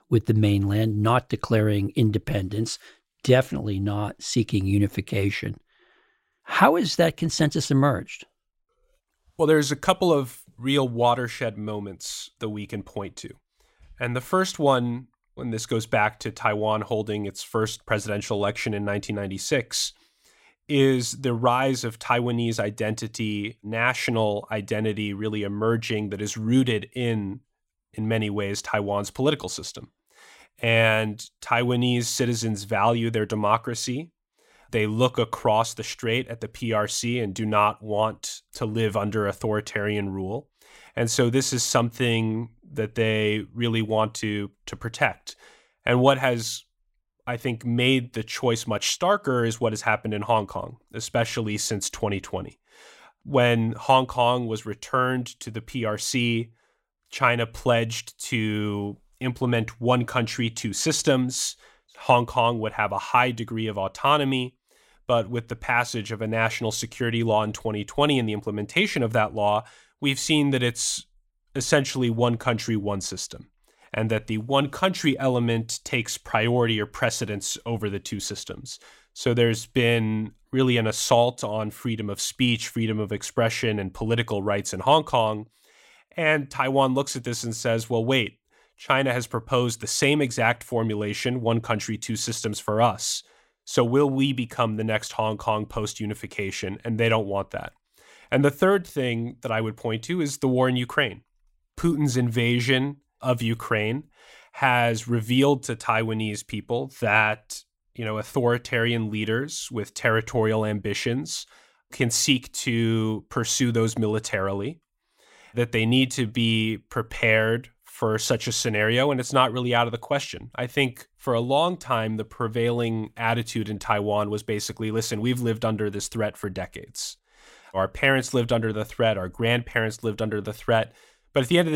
With the mainland, not declaring independence, definitely not seeking unification. How has that consensus emerged? Well, there's a couple of real watershed moments that we can point to. And the first one, when this goes back to Taiwan holding its first presidential election in 1996, is the rise of Taiwanese identity, national identity really emerging that is rooted in, in many ways, Taiwan's political system. And Taiwanese citizens value their democracy. They look across the strait at the PRC and do not want to live under authoritarian rule. And so this is something that they really want to, to protect. And what has, I think, made the choice much starker is what has happened in Hong Kong, especially since 2020. When Hong Kong was returned to the PRC, China pledged to. Implement one country, two systems. Hong Kong would have a high degree of autonomy. But with the passage of a national security law in 2020 and the implementation of that law, we've seen that it's essentially one country, one system, and that the one country element takes priority or precedence over the two systems. So there's been really an assault on freedom of speech, freedom of expression, and political rights in Hong Kong. And Taiwan looks at this and says, well, wait. China has proposed the same exact formulation one country two systems for us. So will we become the next Hong Kong post unification and they don't want that. And the third thing that I would point to is the war in Ukraine. Putin's invasion of Ukraine has revealed to Taiwanese people that, you know, authoritarian leaders with territorial ambitions can seek to pursue those militarily that they need to be prepared for such a scenario and it's not really out of the question. I think for a long time the prevailing attitude in Taiwan was basically listen we've lived under this threat for decades. Our parents lived under the threat, our grandparents lived under the threat, but at the end of